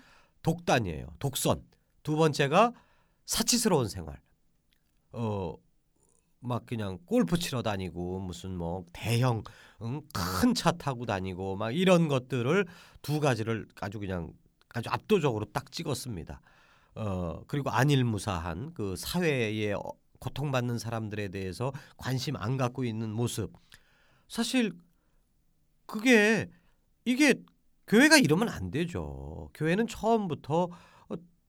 독단이에요 독선 두 번째가 사치스러운 생활 어막 그냥 골프 치러 다니고 무슨 뭐 대형 응, 큰차 타고 다니고 막 이런 것들을 두 가지를 아주 그냥 아주 압도적으로 딱 찍었습니다. 어 그리고 안일무사한 그 사회에 고통받는 사람들에 대해서 관심 안 갖고 있는 모습. 사실 그게 이게 교회가 이러면 안 되죠. 교회는 처음부터